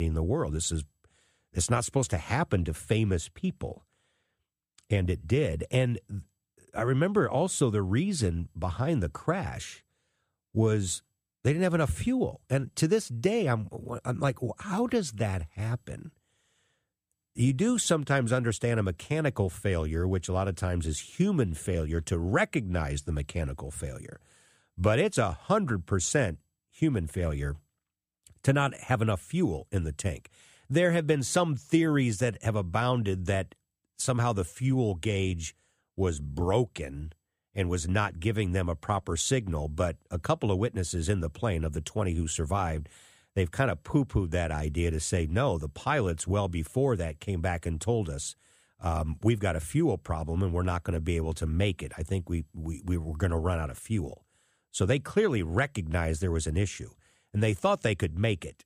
in the world. This is. It's not supposed to happen to famous people. And it did. And I remember also the reason behind the crash was they didn't have enough fuel. And to this day I'm I'm like, well, "How does that happen?" You do sometimes understand a mechanical failure, which a lot of times is human failure to recognize the mechanical failure. But it's 100% human failure to not have enough fuel in the tank. There have been some theories that have abounded that somehow the fuel gauge was broken and was not giving them a proper signal. But a couple of witnesses in the plane, of the 20 who survived, they've kind of poo pooed that idea to say, no, the pilots, well, before that, came back and told us um, we've got a fuel problem and we're not going to be able to make it. I think we, we, we were going to run out of fuel. So they clearly recognized there was an issue and they thought they could make it.